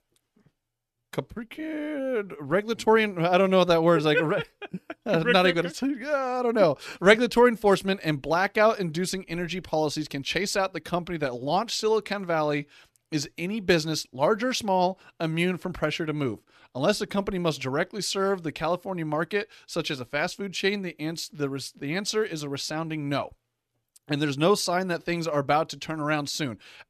Caprican, regulatory i don't know what that word is like re, a good, i don't know regulatory enforcement and blackout inducing energy policies can chase out the company that launched silicon valley is any business large or small immune from pressure to move unless the company must directly serve the california market such as a fast food chain the, ans- the, res- the answer is a resounding no and there's no sign that things are about to turn around soon.